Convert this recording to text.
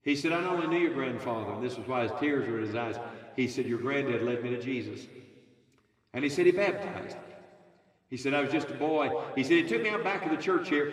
he said i only knew your grandfather and this was why his tears were in his eyes he said your granddad led me to jesus and he said he baptized me he said i was just a boy he said he took me out back of the church here